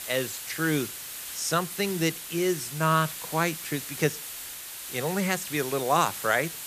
as truth Something that is not quite truth, because it only has to be a little off, right?